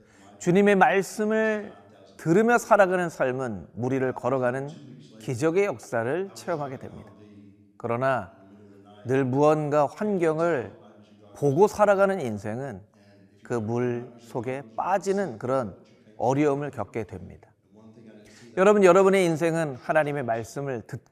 주님의 말씀을 들으며 살아가는 삶은 무리를 걸어가는 기적의 역사를 체험하게 됩니다. 그러나 늘 무언가 환경을 보고 살아가는 인생은 그물 속에 빠지는 그런 어려움을 겪게 됩니다. 여러분, 여러분의 인생은 하나님의 말씀을